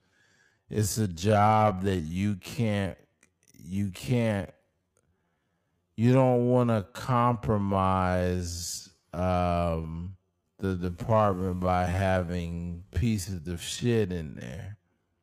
it's a job that you can't, you can't, you don't want to compromise um, the department by having pieces of shit in there.